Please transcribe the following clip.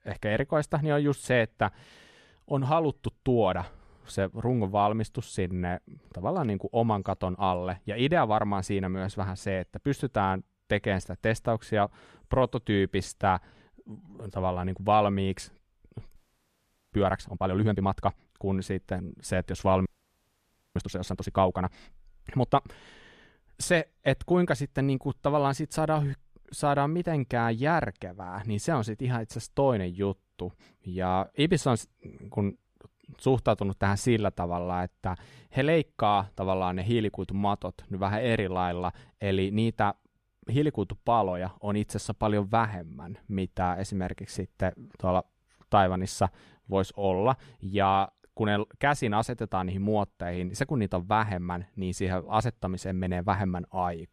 ehkä erikoista, niin on just se, että on haluttu tuoda se rungon valmistus sinne tavallaan niin kuin oman katon alle. Ja idea varmaan siinä myös vähän se, että pystytään tekemään sitä testauksia prototyypistä tavallaan niin kuin valmiiksi pyöräksi. On paljon lyhyempi matka kuin sitten se, että jos valmistus on jossain tosi kaukana. Mutta se, että kuinka sitten niin kuin, tavallaan sit saadaan, saadaan, mitenkään järkevää, niin se on sitten ihan itse asiassa toinen juttu. Ja Ibis on, niin kun suhtautunut tähän sillä tavalla, että he leikkaa tavallaan ne hiilikuitumatot nyt vähän eri lailla, eli niitä hiilikuitupaloja on itse asiassa paljon vähemmän, mitä esimerkiksi sitten tuolla Taivanissa voisi olla, ja kun ne käsin asetetaan niihin muotteihin, niin se kun niitä on vähemmän, niin siihen asettamiseen menee vähemmän